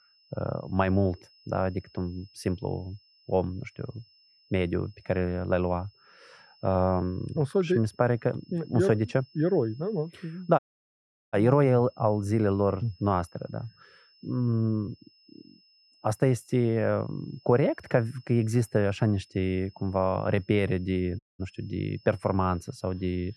mai mult da? decât un simplu om, nu știu, mediu pe care l-ai lua. O și de... mi se pare că un soi er... de ce? Eroi, da? Da, eroi al zilelor noastre, Da. Asta este corect ca, că există așa niște cumva repere de, nu știu, de performanță sau de